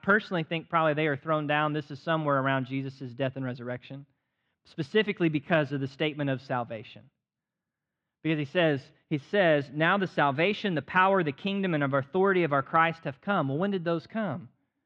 personally think probably they are thrown down. This is somewhere around Jesus' death and resurrection, specifically because of the statement of salvation. Because he says, he says, now the salvation, the power, the kingdom, and of authority of our Christ have come. Well, when did those come?